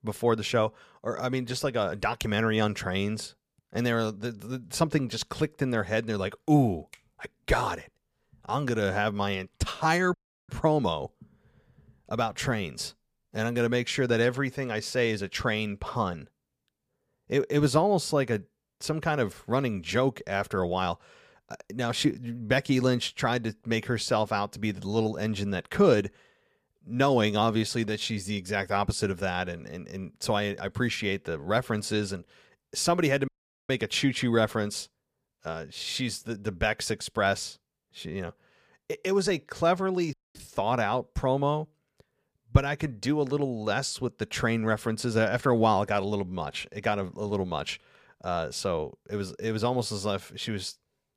before the show? Or I mean, just like a documentary on trains? And they were, the, the, something just clicked in their head and they're like, Ooh, I got it. I'm going to have my entire promo about trains. And I'm going to make sure that everything I say is a train pun. It, it was almost like a some kind of running joke after a while. Now she Becky Lynch tried to make herself out to be the little engine that could, knowing obviously that she's the exact opposite of that and and, and so I, I appreciate the references and somebody had to make a Choo Choo reference. Uh, she's the, the Bex Express. She, you know it, it was a cleverly thought out promo, but I could do a little less with the train references. After a while it got a little much. It got a, a little much. Uh, so it was it was almost as if she was